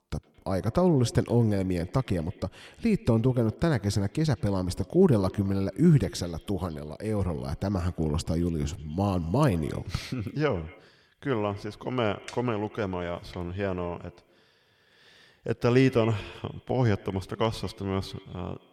aikataulullisten ongelmien takia, mutta Liitto on tukenut tänä kesänä kesäpelaamista 69 000 eurolla, ja tämähän kuulostaa Julius, maan mainio. Joo, kyllä, siis komea, komea lukema, ja se on hienoa, että, että Liiton pohjattomasta kassasta myös